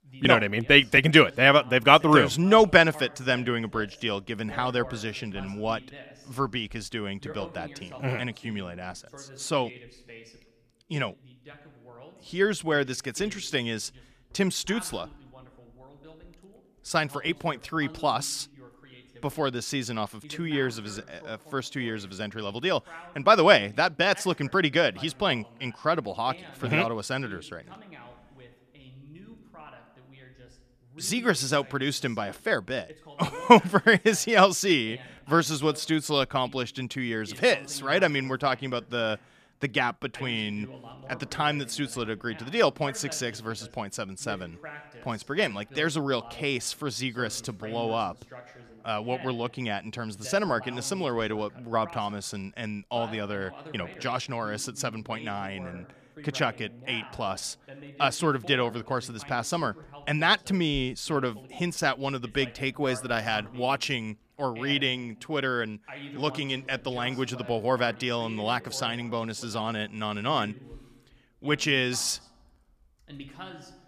You no. know what I mean? They they can do it. They have a, they've got the There's room. There's no benefit to them doing a bridge deal given how they're positioned and what Verbeek is doing to build that team mm-hmm. and accumulate assets. So, you know, here's where this gets interesting: is Tim Stutzla signed for 8.3 plus before this season off of two years of his uh, first two years of his entry level deal? And by the way, that bet's looking pretty good. He's playing incredible hockey for mm-hmm. the Ottawa Senators right now. Zgris has outproduced him by a fair bit over his ELC versus what Stutzla accomplished in two years of his, right? I mean, we're talking about the the gap between, at the time that Stutzla had agreed to the deal, 0.66 versus 0.77 points per game. Like, there's a real case for Zgris to blow up uh, what we're looking at in terms of the center market in a similar way to what Rob Thomas and, and all the other, you know, Josh Norris at 7.9 and Kachuk at 8 plus. Uh, sort of did over the course of this past summer. And that to me sort of hints at one of the big takeaways that I had watching or reading Twitter and looking in, at the language of the Bohorvat deal and the lack of signing bonuses on it and on and on, which is,